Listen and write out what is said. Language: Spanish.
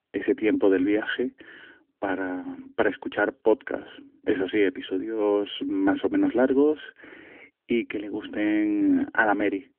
ese tiempo del viaje para, para escuchar podcast eso sí episodios más o menos largos y que le gusten a la Mary,